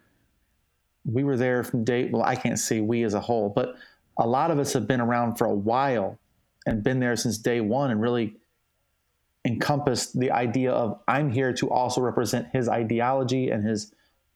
we were there from day. Well, I can't say we as a whole, but a lot of us have been around for a while and been there since day one, and really encompassed the idea of I'm here to also represent his ideology and his